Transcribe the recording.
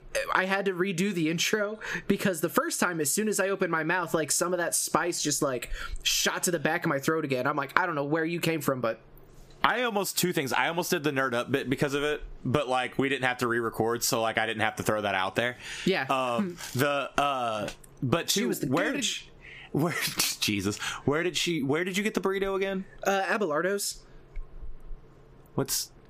i had to redo the intro because the first time as soon as i opened my mouth like some of that spice just like shot to the back of my throat again i'm like i don't know where you came from but i almost two things i almost did the nerd up bit because of it but like we didn't have to re-record so like I didn't have to throw that out there. Yeah. Um the uh but to, she was the where gooch. did where Jesus where did she where did you get the burrito again? Uh Abelardo's. What's